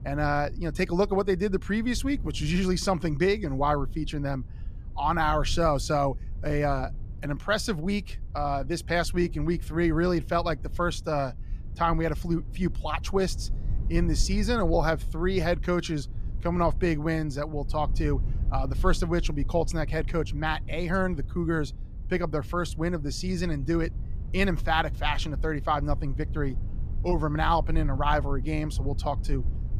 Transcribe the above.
and uh, you know take a look at what they did the previous week which is usually something big and why we're featuring them on our show so a uh, an impressive week uh, this past week and week three really felt like the first uh, time we had a few plot twists in the season and we'll have three head coaches Coming off big wins that we'll talk to. Uh, the first of which will be Colts' neck head coach Matt Ahern. The Cougars pick up their first win of the season and do it in emphatic fashion a 35 0 victory over Manalapan in a rivalry game. So we'll talk to